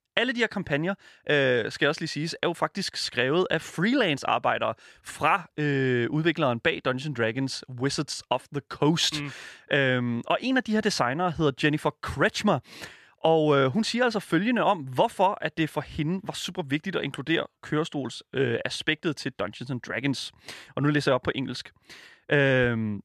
Alle de her kampagner, øh, skal jeg også lige sige, er jo faktisk skrevet af freelance-arbejdere fra øh, udvikleren bag Dungeons Dragons, Wizards of the Coast. Mm. Øhm, og en af de her designer hedder Jennifer Kretschmer, og øh, hun siger altså følgende om, hvorfor at det for hende var super vigtigt at inkludere kørestolsaspektet øh, til Dungeons and Dragons. Og nu læser jeg op på engelsk. Um,